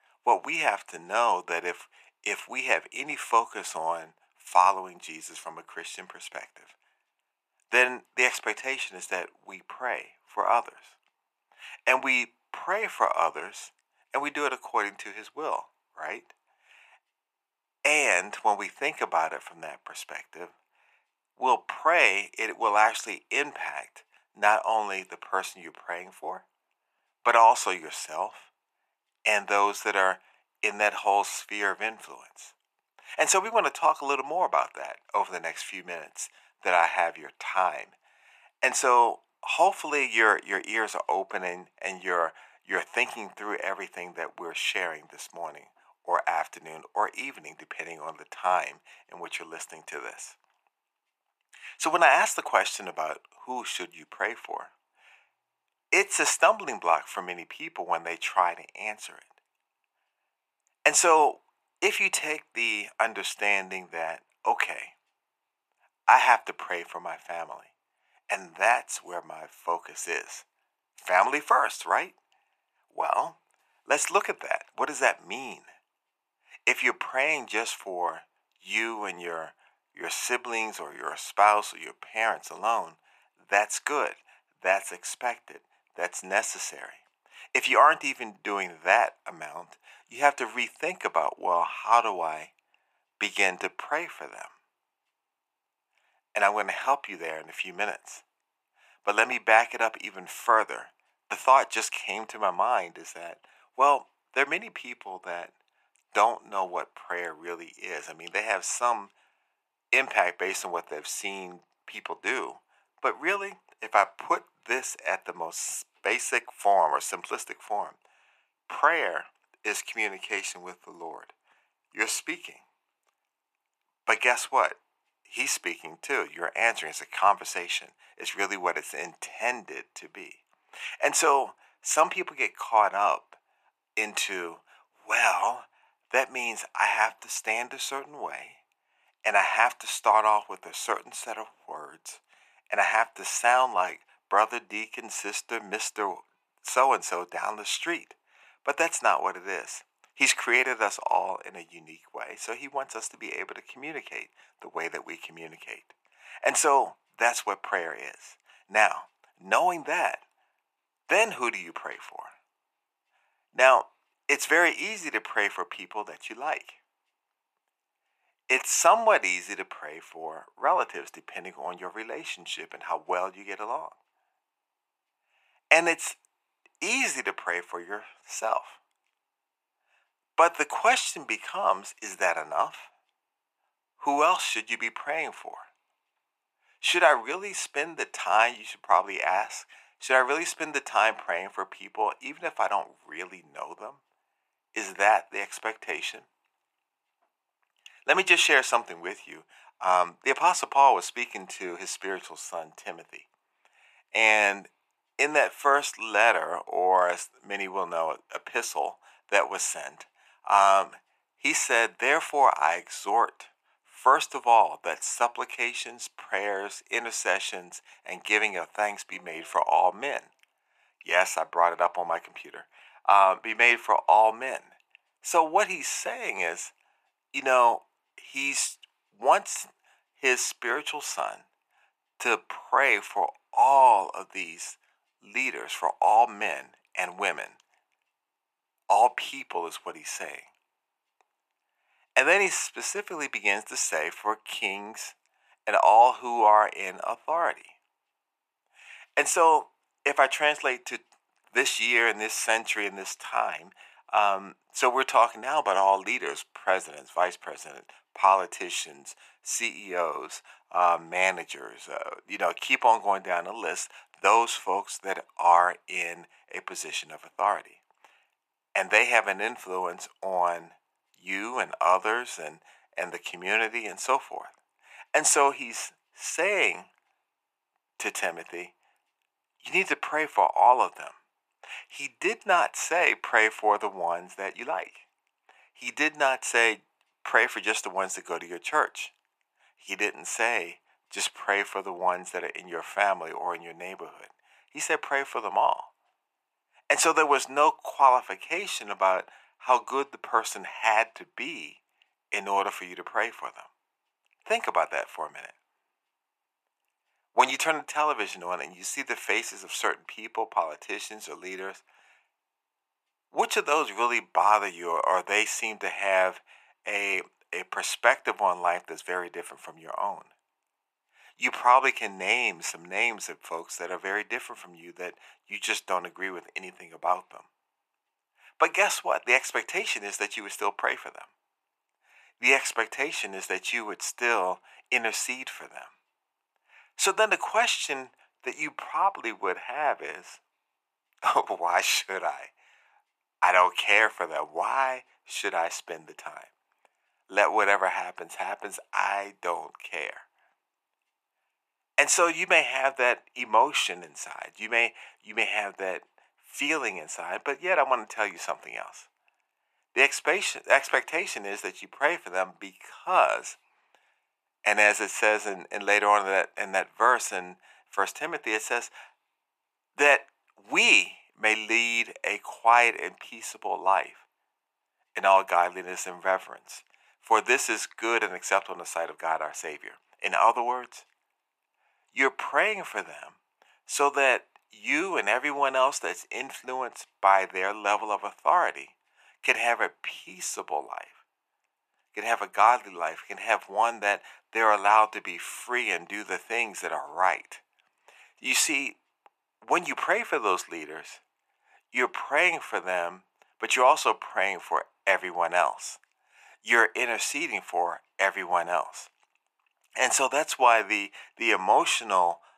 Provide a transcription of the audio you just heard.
what we have to know that if if we have any focus on following Jesus from a Christian perspective, then the expectation is that we pray for others. And we pray for others and we do it according to his will, right? And when we think about it from that perspective, we'll pray, it will actually impact not only the person you're praying for, but also yourself and those that are. In that whole sphere of influence, and so we want to talk a little more about that over the next few minutes that I have your time, and so hopefully your your ears are opening and you're you're thinking through everything that we're sharing this morning or afternoon or evening, depending on the time in which you're listening to this. So when I ask the question about who should you pray for, it's a stumbling block for many people when they try to answer it. And so if you take the understanding that okay I have to pray for my family and that's where my focus is family first right well let's look at that what does that mean if you're praying just for you and your your siblings or your spouse or your parents alone that's good that's expected that's necessary if you aren't even doing that amount you have to rethink about, well, how do I begin to pray for them? And I'm going to help you there in a few minutes. But let me back it up even further. The thought just came to my mind is that, well, there are many people that don't know what prayer really is. I mean, they have some impact based on what they've seen people do. But really, if I put this at the most basic form or simplistic form, prayer. Is communication with the Lord. You're speaking. But guess what? He's speaking too. You're answering. It's a conversation. It's really what it's intended to be. And so some people get caught up into, well, that means I have to stand a certain way and I have to start off with a certain set of words and I have to sound like brother, deacon, sister, Mr. so and so down the street. But that's not what it is. He's created us all in a unique way. So he wants us to be able to communicate the way that we communicate. And so that's what prayer is. Now, knowing that, then who do you pray for? Now, it's very easy to pray for people that you like. It's somewhat easy to pray for relatives depending on your relationship and how well you get along. And it's Easy to pray for yourself. But the question becomes is that enough? Who else should you be praying for? Should I really spend the time, you should probably ask? Should I really spend the time praying for people, even if I don't really know them? Is that the expectation? Let me just share something with you. Um, the Apostle Paul was speaking to his spiritual son Timothy, and in that first letter, or as many will know, epistle that was sent, um, he said, Therefore, I exhort, first of all, that supplications, prayers, intercessions, and giving of thanks be made for all men. Yes, I brought it up on my computer. Uh, be made for all men. So, what he's saying is, you know, he wants his spiritual son to pray for all of these leaders for all men and women all people is what he's saying and then he specifically begins to say for kings and all who are in authority and so if i translate to this year and this century and this time um, so we're talking now about all leaders presidents vice presidents politicians ceos uh, managers uh, you know keep on going down the list those folks that are in a position of authority and they have an influence on you and others and and the community and so forth and so he's saying to timothy you need to pray for all of them he did not say pray for the ones that you like he did not say pray for just the ones that go to your church he didn't say, just pray for the ones that are in your family or in your neighborhood. He said, pray for them all. And so there was no qualification about how good the person had to be in order for you to pray for them. Think about that for a minute. When you turn the television on and you see the faces of certain people, politicians or leaders, which of those really bother you or, or they seem to have a a perspective on life that's very different from your own you probably can name some names of folks that are very different from you that you just don't agree with anything about them but guess what the expectation is that you would still pray for them the expectation is that you would still intercede for them so then the question that you probably would have is oh, why should i i don't care for them why should i spend the time let whatever happens happens, I don't care. And so you may have that emotion inside. You may, you may have that feeling inside, but yet I want to tell you something else. The expectation is that you pray for them because, and as it says in, in later on in that, in that verse in First Timothy, it says, that we may lead a quiet and peaceable life in all godliness and reverence. For this is good and acceptable in the sight of God our Savior. In other words, you're praying for them so that you and everyone else that's influenced by their level of authority can have a peaceable life, can have a godly life, can have one that they're allowed to be free and do the things that are right. You see, when you pray for those leaders, you're praying for them, but you're also praying for everyone else. You're interceding for everyone else, and so that's why the the emotional